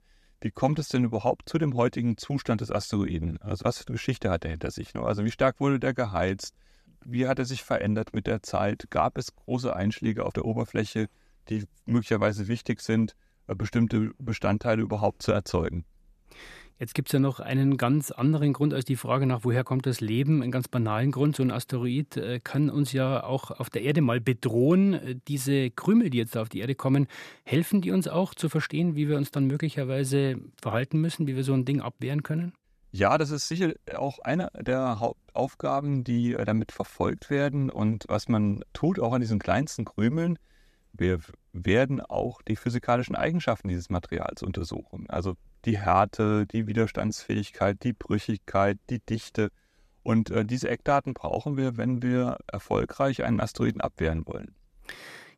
wie kommt es denn überhaupt zu dem heutigen Zustand des Asteroiden? Also, was für eine Geschichte hat er hinter sich? Also, wie stark wurde der geheizt? Wie hat er sich verändert mit der Zeit? Gab es große Einschläge auf der Oberfläche, die möglicherweise wichtig sind, bestimmte Bestandteile überhaupt zu erzeugen? Jetzt gibt es ja noch einen ganz anderen Grund als die Frage nach, woher kommt das Leben. Ein ganz banalen Grund, so ein Asteroid kann uns ja auch auf der Erde mal bedrohen. Diese Krümel, die jetzt auf die Erde kommen, helfen die uns auch zu verstehen, wie wir uns dann möglicherweise verhalten müssen, wie wir so ein Ding abwehren können? Ja, das ist sicher auch eine der Hauptaufgaben, die damit verfolgt werden. Und was man tut, auch an diesen kleinsten Krümeln, wir werden auch die physikalischen Eigenschaften dieses Materials untersuchen. Also die Härte, die Widerstandsfähigkeit, die Brüchigkeit, die Dichte. Und diese Eckdaten brauchen wir, wenn wir erfolgreich einen Asteroiden abwehren wollen.